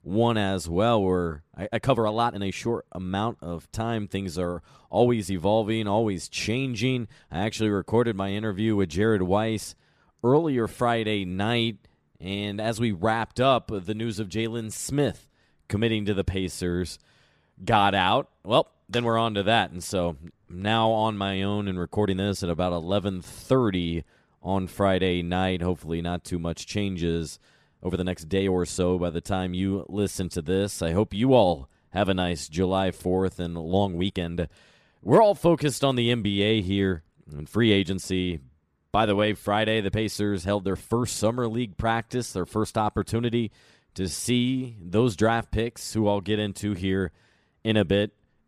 one as well where i cover a lot in a short amount of time things are always evolving always changing i actually recorded my interview with jared weiss earlier friday night and as we wrapped up the news of jalen smith committing to the pacers got out. Well, then we're on to that. And so, now on my own and recording this at about 11:30 on Friday night. Hopefully not too much changes over the next day or so by the time you listen to this. I hope you all have a nice July 4th and long weekend. We're all focused on the NBA here and free agency. By the way, Friday the Pacers held their first summer league practice, their first opportunity to see those draft picks, who I'll get into here in a bit.